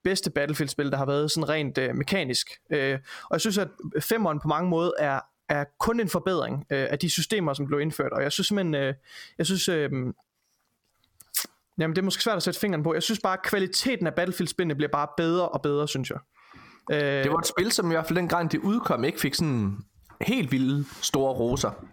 bedste Battlefield spil der har været sådan rent øh, mekanisk. Øh, og jeg synes at femmeren på mange måder er er kun en forbedring øh, af de systemer, som blev indført. Og jeg synes men, øh, jeg synes, øh, jamen, det er måske svært at sætte fingeren på, jeg synes bare, at kvaliteten af Battlefield-spillene bliver bare bedre og bedre, synes jeg. Øh, det var et spil, som i hvert fald dengang, det udkom, ikke fik sådan helt vilde store roser.